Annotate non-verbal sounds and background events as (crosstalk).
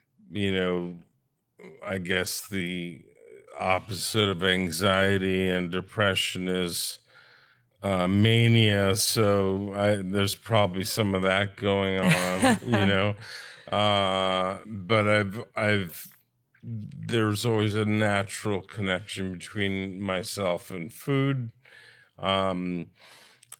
Um, you know, I guess the opposite of anxiety and depression is. Uh, mania, so I, there's probably some of that going on, you know. (laughs) uh, but I've, I've, there's always a natural connection between myself and food. Um,